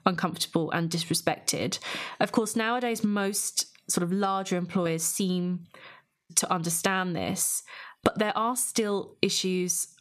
uncomfortable and disrespected. Of course, nowadays, most sort of larger employers seem to understand this but there are still issues